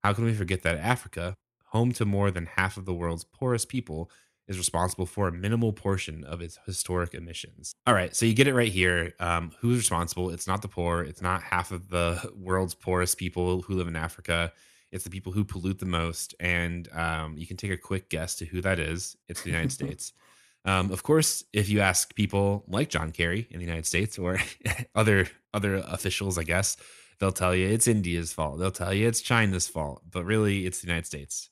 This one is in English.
How can we forget that Africa, home to more than half of the world's poorest people, is responsible for a minimal portion of its historic emissions? All right, so you get it right here. Um, who's responsible? It's not the poor, it's not half of the world's poorest people who live in Africa. It's the people who pollute the most, and um, you can take a quick guess to who that is. It's the United States, um, of course. If you ask people like John Kerry in the United States or other other officials, I guess they'll tell you it's India's fault. They'll tell you it's China's fault, but really, it's the United States.